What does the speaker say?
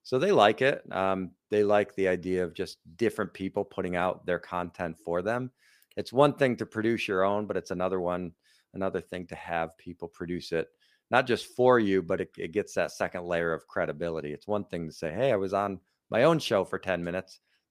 so they like it um, they like the idea of just different people putting out their content for them it's one thing to produce your own but it's another one another thing to have people produce it not just for you but it, it gets that second layer of credibility it's one thing to say hey i was on my own show for 10 minutes